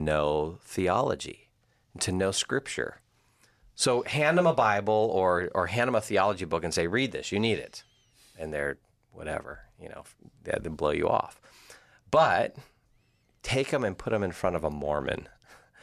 know theology, and to know scripture. So hand them a Bible or, or hand them a theology book and say, read this, you need it. And they're, whatever, you know, they'll blow you off. But... Take them and put them in front of a Mormon,